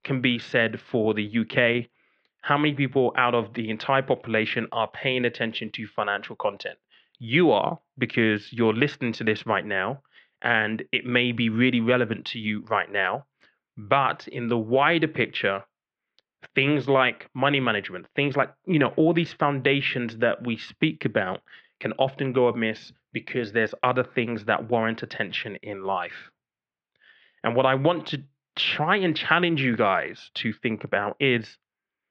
can be said for the UK. How many people out of the entire population are paying attention to financial content? You are because you're listening to this right now and it may be really relevant to you right now. But in the wider picture, things like money management, things like, you know, all these foundations that we speak about can often go amiss. Because there's other things that warrant attention in life. And what I want to try and challenge you guys to think about is